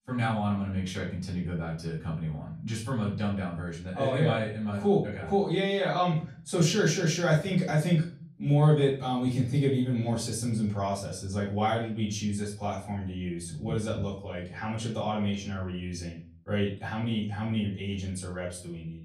From now on, I'm gonna make sure I continue to go back to company one, just from a dumbed down version. that Oh yeah. Am I, am I, cool. Okay. Cool. Yeah, yeah. Um. So sure, sure, sure. I think I think more of it. Um. We can think of even more systems and processes. Like, why did we choose this platform to use? What does that look like? How much of the automation are we using? Right? How many How many agents or reps do we need?